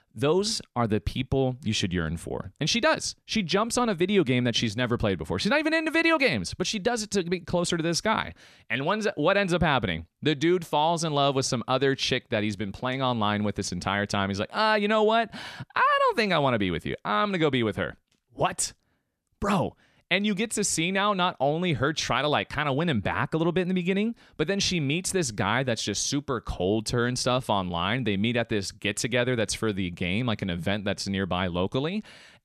those are the people you should yearn for and she does she jumps on a video game that she's never played before she's not even into video games but she does it to get closer to this guy and what ends up happening the dude falls in love with some other chick that he's been playing online with this entire time he's like ah uh, you know what i don't think i want to be with you i'm gonna go be with her what bro and you get to see now not only her try to like kind of win him back a little bit in the beginning, but then she meets this guy that's just super cold to her and stuff online. They meet at this get together that's for the game, like an event that's nearby locally.